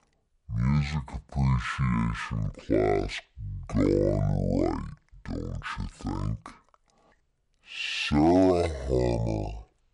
music appreciation class gone right don't you think sarah harmer